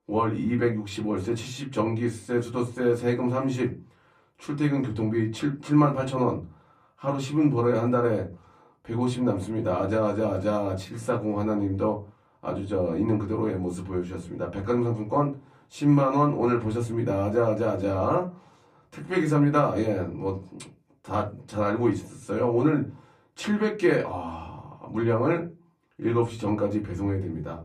월 260월세 7십정기세 수도세 세금 30 출퇴근 교통비 7만8천원 하루 10은 벌어야 한달에 150 남습니다 아자아자아자 칠사공 아자, 아자. 하나님도 아주 저 있는 그대로의 모습 보여주셨습니다 백화점 상품권 10만 원 오늘 보셨습니다. 자자자, 택배 기사입니다. 예, 뭐다잘 알고 있었어요. 오늘 700개 아, 물량을 7시 전까지 배송해야 됩니다.